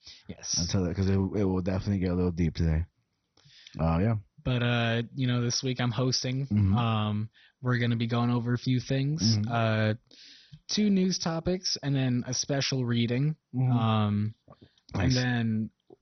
Yes. Until it... Because it, it will definitely get a little deep today. Uh, yeah. But, uh, you know, this week I'm hosting. Mm-hmm. Um, we're going to be going over a few things. Mm-hmm. Uh, two news topics and then a special reading. Mm-hmm. Um, nice. And then